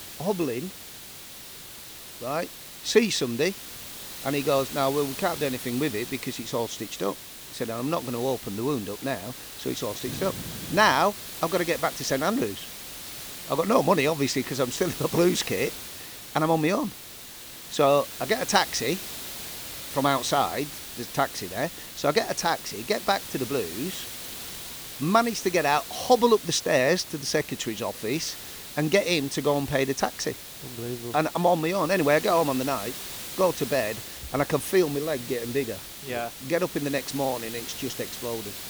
hobbling right, see somebody. And he goes, No, well, we can't do anything with it because it's all stitched up. He said, I'm not going to open the wound up now. So it's all stitched up. Now I've got to get back to St Andrews. I've got no money, obviously, because I'm still in the blues kit and I'm on me own. So I get a taxi from outside. There's a taxi there. So I get a taxi, get back to the blues, manage to get out, hobble up the stairs to the secretary's office and get him to go and pay the taxi. Unbelievable. And I'm on my own. Anyway, I get home on the night go to bed and i can feel my leg getting bigger yeah I get up in the next morning and it's just exploded